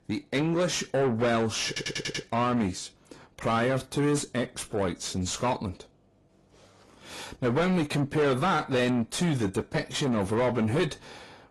the English or Welsh armies prior to his exploits in Scotland. Now, when we compare that then to the depiction of Robin Hood,